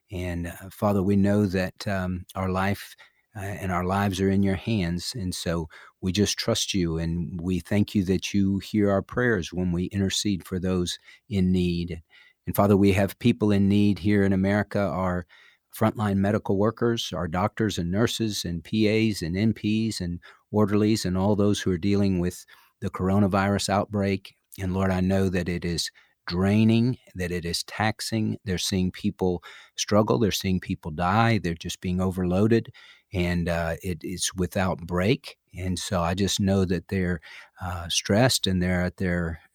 And uh, Father, we know that um, our life uh, and our lives are in Your hands, and so we just trust You, and we thank You that You hear our prayers when we intercede for those in need. And Father, we have people in need here in America: our frontline medical workers, our doctors and nurses, and PAs and NPs and orderlies, and all those who are dealing with the coronavirus outbreak. And Lord, I know that it is draining, that it is taxing. They're seeing people struggle, they're seeing people die, they're just being overloaded. And uh, it, it's without break. And so I just know that they're uh, stressed and they're at their,